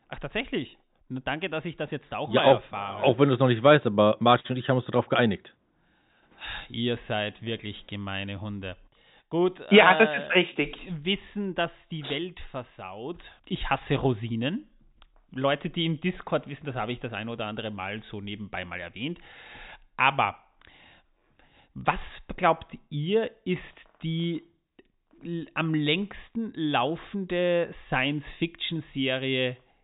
Ach, tatsächlich. Danke, dass ich das jetzt auch ja, mal erfahre. Auch, auch wenn du es noch nicht weißt, aber Martin und ich haben uns darauf geeinigt. Ihr seid wirklich gemeine Hunde. Gut. Ja, das äh, ist richtig. Wissen, dass die Welt versaut. Ich hasse Rosinen. Leute, die im Discord wissen, das habe ich das ein oder andere Mal so nebenbei mal erwähnt. Aber was glaubt ihr, ist die l- am längsten laufende Science-Fiction-Serie?